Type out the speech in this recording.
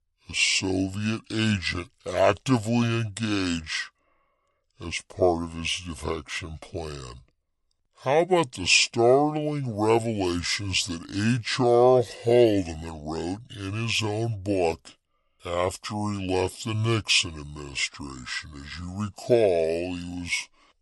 a soviet agent actively engaged as part of his defection plan how about the startling revelations that hr haldeman wrote in his own book after he left the nixon administration as you recall he was